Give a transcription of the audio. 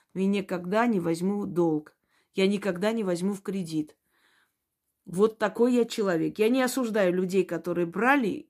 И никогда не возьму долг. Я никогда не возьму в кредит. Вот такой я человек. Я не осуждаю людей, которые брали.